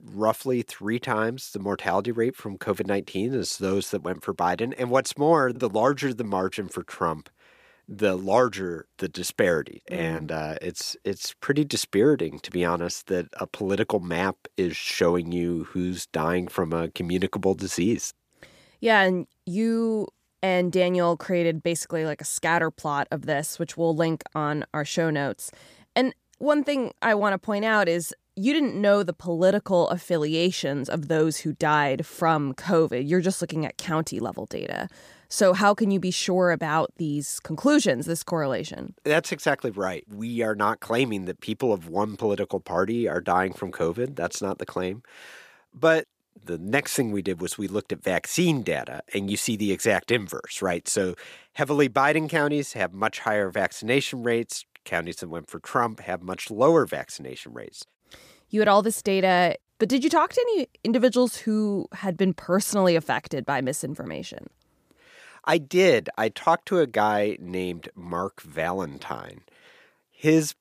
roughly three times the mortality rate from COVID 19 as those that went for Biden. And what's more, the larger the margin for Trump the larger the disparity and uh, it's it's pretty dispiriting to be honest that a political map is showing you who's dying from a communicable disease yeah and you and daniel created basically like a scatter plot of this which we'll link on our show notes and one thing i want to point out is you didn't know the political affiliations of those who died from COVID. You're just looking at county level data. So, how can you be sure about these conclusions, this correlation? That's exactly right. We are not claiming that people of one political party are dying from COVID. That's not the claim. But the next thing we did was we looked at vaccine data, and you see the exact inverse, right? So, heavily Biden counties have much higher vaccination rates, counties that went for Trump have much lower vaccination rates. You had all this data, but did you talk to any individuals who had been personally affected by misinformation? I did. I talked to a guy named Mark Valentine. His